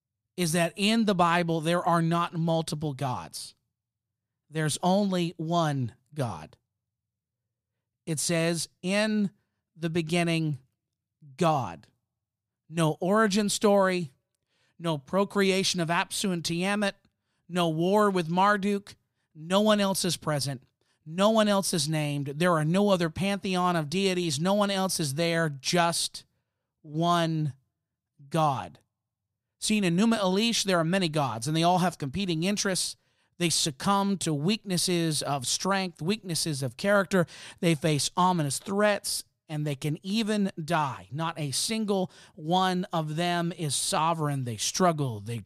is that in the Bible, there are not multiple gods, there's only one God. It says, In the beginning, God, no origin story. No procreation of Apsu and Tiamat, no war with Marduk, no one else is present, no one else is named, there are no other pantheon of deities, no one else is there, just one God. Seen in Numa Elish, there are many gods and they all have competing interests. They succumb to weaknesses of strength, weaknesses of character, they face ominous threats. And they can even die. Not a single one of them is sovereign. They struggle, they